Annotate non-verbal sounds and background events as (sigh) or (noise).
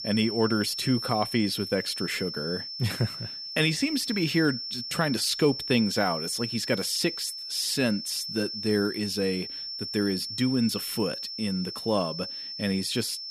and he orders two coffees with extra sugar (laughs) and he seems to be here trying to scope things out it's like he's got a sixth sense that there is a that there is doings afoot in the club and he's just